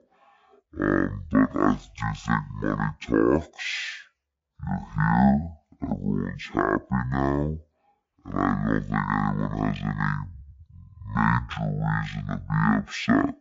Um, but I do think money talks. You're here. Everyone's happy now. And I don't think anyone has any major reason to be